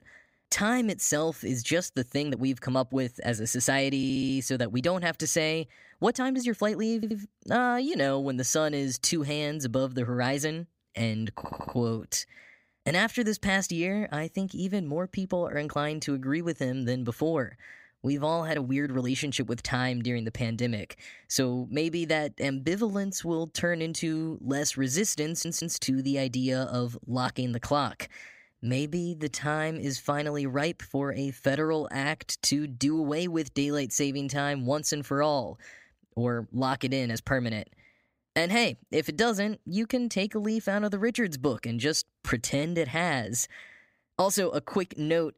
Time itself is just the thing that we've come up with as a society so that we don't have to say, What time does your flight leave? Ah, uh, you know, when the sun is two hands above the horizon. End quote. And after this past year, I think even more people are inclined to agree with him than before. We've all had a weird relationship with time during the pandemic, so maybe that ambivalence will turn into less resistance to the idea of locking the clock. Maybe the time is finally ripe for a federal act to do away with daylight saving time once and for all, or lock it in as permanent. And hey, if it doesn't, you can take a leaf out of the Richards book and just pretend it has. Also, a quick note